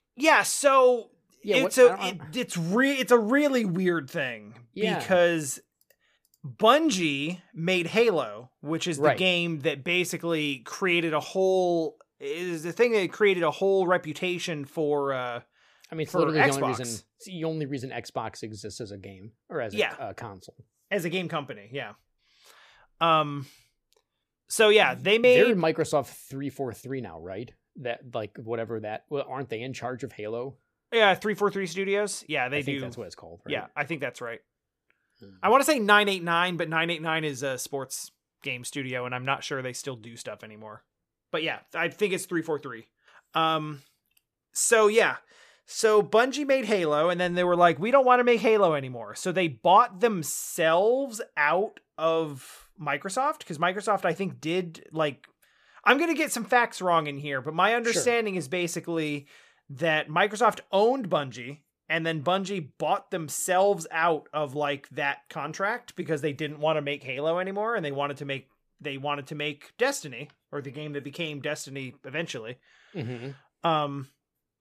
Yeah, so yeah, it, what, so it, it's re—it's a really weird thing yeah. because Bungie made Halo, which is right. the game that basically created a whole—is the thing that created a whole reputation for. uh I mean, it's for the only, reason, it's the only reason Xbox exists as a game or as yeah. a, a console, as a game company, yeah. Um, so yeah, they made They're Microsoft three four three now, right? That like whatever that well, aren't they in charge of Halo? Yeah, 343 Studios. Yeah, they I think do. that's what it's called. Right? Yeah, I think that's right. Mm-hmm. I want to say 989, but 989 is a sports game studio and I'm not sure they still do stuff anymore. But yeah, I think it's 343. Um so yeah. So Bungie made Halo and then they were like, we don't want to make Halo anymore. So they bought themselves out of Microsoft cuz Microsoft I think did like I'm going to get some facts wrong in here, but my understanding sure. is basically that microsoft owned bungie and then bungie bought themselves out of like that contract because they didn't want to make halo anymore and they wanted to make they wanted to make destiny or the game that became destiny eventually mm-hmm. um,